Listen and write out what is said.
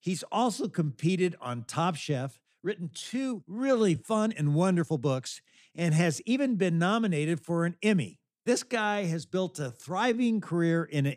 he's also competed on Top Chef, written two really fun and wonderful books, and has even been nominated for an Emmy. This guy has built a thriving career in an